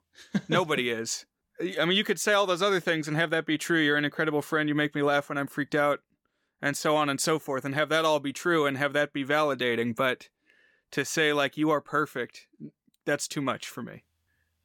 Nobody is. I mean, you could say all those other things and have that be true. You're an incredible friend. You make me laugh when I'm freaked out, and so on and so forth, and have that all be true and have that be validating. But to say, like, you are perfect, that's too much for me.